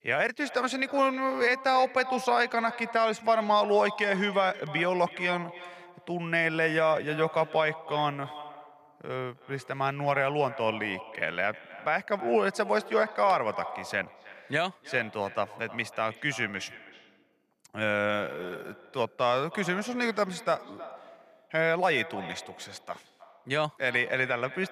Ja erityisesti tämmöisen niin kuin etäopetusaikanakin tämä olisi varmaan ollut oikein hyvä biologian tunneille ja, ja joka paikkaan pistämään nuoria luontoon liikkeelle. Ja mä ehkä luulen, että sä voisit jo ehkä arvatakin sen, sen tuota, että mistä on kysymys. Ö, tuota, kysymys on niin tämmöisestä lajitunnistuksesta. Joo. Eli, eli tällä